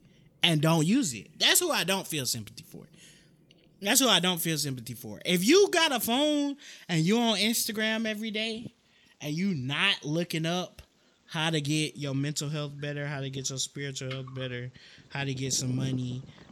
and don't use it. That's who I don't feel sympathy for. That's who I don't feel sympathy for. If you got a phone and you're on Instagram every day and you not looking up how to get your mental health better, how to get your spiritual health better, how to get some money,